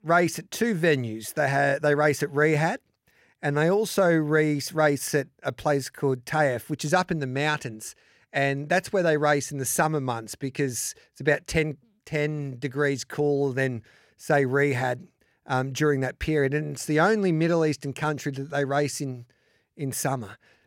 race at two venues they have they race at rehab. And they also race, race at a place called Taif, which is up in the mountains. And that's where they race in the summer months because it's about 10, 10 degrees cooler than say, Riyadh, um, during that period. And it's the only Middle Eastern country that they race in, in summer.